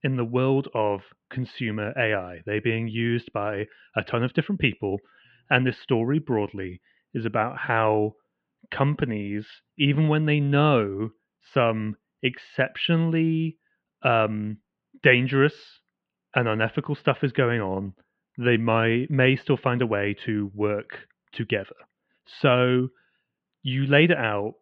in the world of consumer AI. They're being used by a ton of different people. And this story broadly is about how companies, even when they know some exceptionally um, dangerous and unethical stuff is going on, they might, may still find a way to work together. So you laid it out.